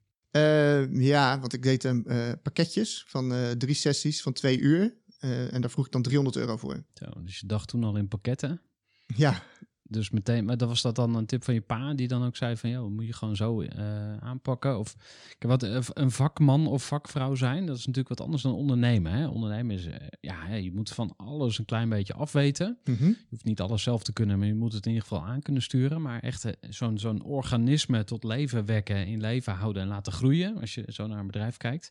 Uh, ja, want ik deed uh, uh, pakketjes van uh, drie sessies van twee uur. Uh, en daar vroeg ik dan 300 euro voor. Zo, dus je dacht toen al in pakketten. Ja. Dus meteen, maar dat was dat dan een tip van je pa die dan ook zei van ja, moet je gewoon zo uh, aanpakken. Of kijk, wat een vakman of vakvrouw zijn, dat is natuurlijk wat anders dan ondernemen. Hè? Ondernemen is uh, ja, je moet van alles een klein beetje afweten. Mm-hmm. Je hoeft niet alles zelf te kunnen, maar je moet het in ieder geval aan kunnen sturen. Maar echt zo'n, zo'n organisme tot leven wekken, in leven houden en laten groeien. Als je zo naar een bedrijf kijkt.